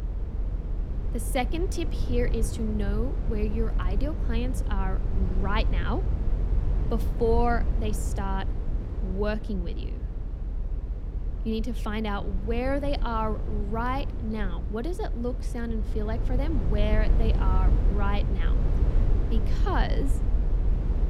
The second tip here is to know where your ideal clients are right now before they start working with you. You need to find out where they are right now. What does it look, sound and feel like for them where they are right now? Because